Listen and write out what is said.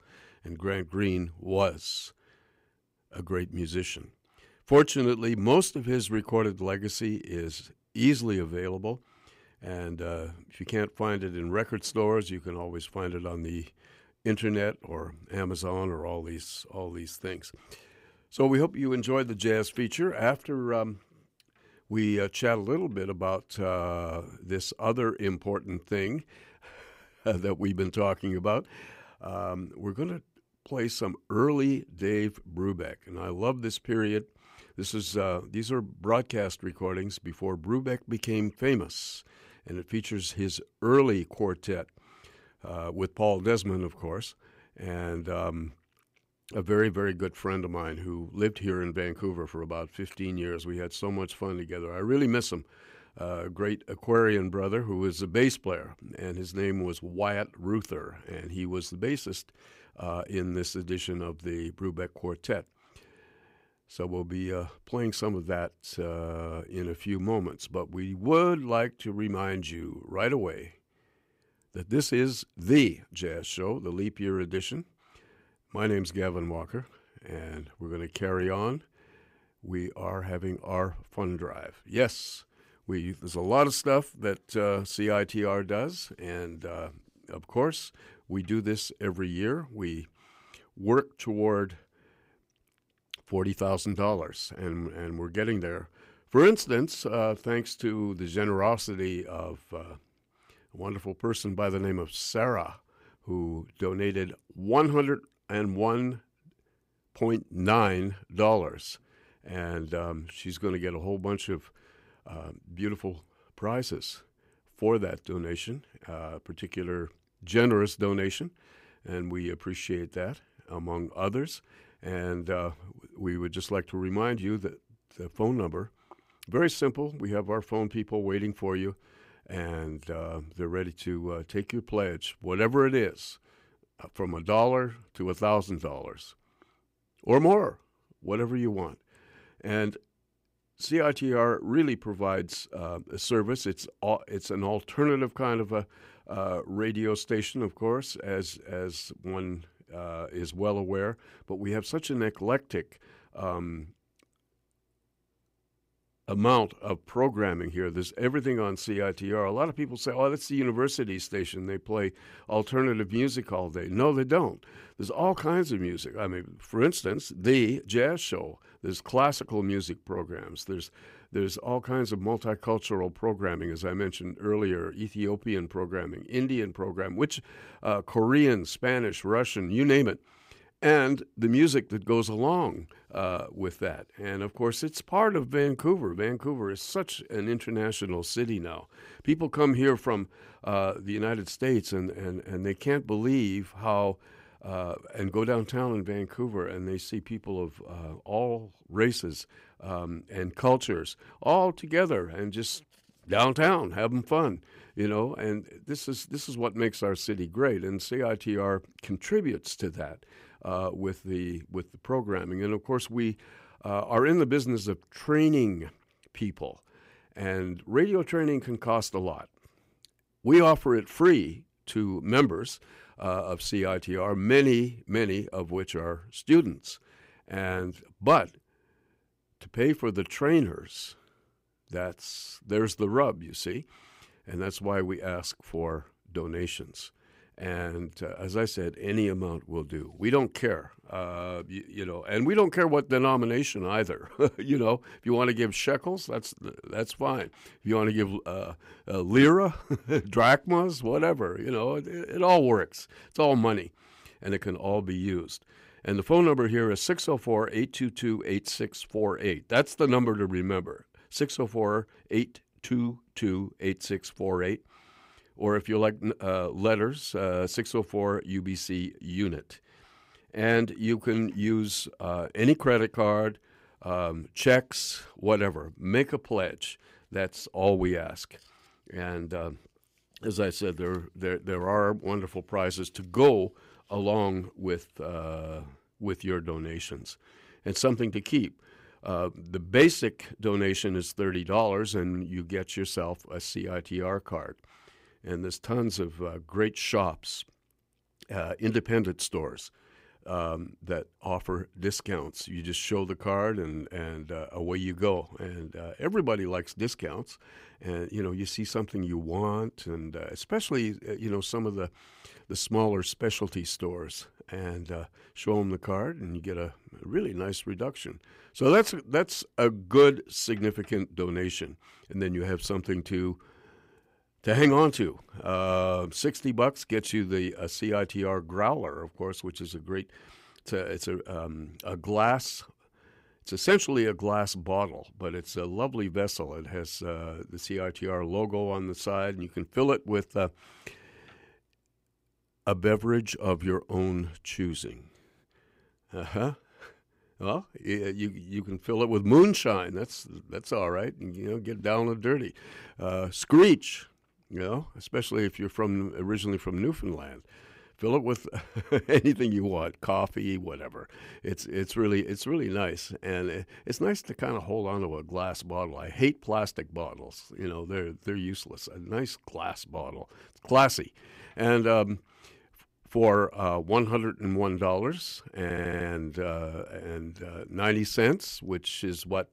and Grant Green was. A great musician. Fortunately, most of his recorded legacy is easily available, and uh, if you can't find it in record stores, you can always find it on the internet or Amazon or all these all these things. So we hope you enjoyed the jazz feature. After um, we uh, chat a little bit about uh, this other important thing that we've been talking about, um, we're gonna. Play some early Dave Brubeck, and I love this period. This is uh, these are broadcast recordings before Brubeck became famous, and it features his early quartet uh, with Paul Desmond, of course, and um, a very very good friend of mine who lived here in Vancouver for about fifteen years. We had so much fun together. I really miss him. A uh, great Aquarian brother who was a bass player, and his name was Wyatt Reuther, and he was the bassist. Uh, in this edition of the Brubeck Quartet, so we'll be uh, playing some of that uh, in a few moments. But we would like to remind you right away that this is the jazz show, the Leap Year Edition. My name's Gavin Walker, and we're going to carry on. We are having our fun drive. Yes, we there's a lot of stuff that uh, CITR does, and uh, of course, we do this every year. We work toward 40,000 dollars, and we're getting there. For instance, uh, thanks to the generosity of uh, a wonderful person by the name of Sarah, who donated 101.9 dollars, and um, she's going to get a whole bunch of uh, beautiful prizes for that donation, uh, particular generous donation and we appreciate that among others and uh, we would just like to remind you that the phone number very simple we have our phone people waiting for you and uh, they're ready to uh, take your pledge whatever it is from a dollar to a thousand dollars or more whatever you want and CITR really provides uh, a service. It's, all, it's an alternative kind of a uh, radio station, of course, as, as one uh, is well aware. But we have such an eclectic um, amount of programming here. There's everything on CITR. A lot of people say, oh, that's the university station. They play alternative music all day. No, they don't. There's all kinds of music. I mean, for instance, The Jazz Show. There's classical music programs. There's there's all kinds of multicultural programming, as I mentioned earlier. Ethiopian programming, Indian program, which uh, Korean, Spanish, Russian, you name it, and the music that goes along uh, with that. And of course, it's part of Vancouver. Vancouver is such an international city now. People come here from uh, the United States, and, and, and they can't believe how. Uh, and go downtown in Vancouver, and they see people of uh, all races um, and cultures all together, and just downtown having fun, you know. And this is this is what makes our city great. And CITR contributes to that uh, with the with the programming. And of course, we uh, are in the business of training people, and radio training can cost a lot. We offer it free to members. Uh, of CITR, many, many of which are students. And, but to pay for the trainers, that's, there's the rub, you see, and that's why we ask for donations and uh, as i said any amount will do we don't care uh, you, you know and we don't care what denomination either you know if you want to give shekels that's that's fine if you want to give uh, uh, lira drachmas whatever you know it, it all works it's all money and it can all be used and the phone number here is 604-822-8648 that's the number to remember 604-822-8648 or if you like uh, letters, uh, 604 UBC unit. And you can use uh, any credit card, um, checks, whatever. Make a pledge. That's all we ask. And uh, as I said, there, there, there are wonderful prizes to go along with, uh, with your donations. And something to keep uh, the basic donation is $30, and you get yourself a CITR card. And there's tons of uh, great shops, uh, independent stores um, that offer discounts. You just show the card, and and uh, away you go. And uh, everybody likes discounts, and you know you see something you want, and uh, especially you know some of the, the smaller specialty stores, and uh, show them the card, and you get a really nice reduction. So that's that's a good significant donation, and then you have something to. To hang on to uh, sixty bucks gets you the uh, C I T R growler, of course, which is a great. It's, a, it's a, um, a glass. It's essentially a glass bottle, but it's a lovely vessel. It has uh, the C I T R logo on the side, and you can fill it with uh, a beverage of your own choosing. Uh huh. Well, you, you can fill it with moonshine. That's that's all right. And, you know, get down and dirty, uh, screech. You know, especially if you're from, originally from Newfoundland. Fill it with anything you want coffee, whatever. It's, it's, really, it's really nice. And it, it's nice to kind of hold on to a glass bottle. I hate plastic bottles, you know, they're, they're useless. A nice glass bottle, it's classy. And um, for $101.90, uh, and, uh, and, uh, which is what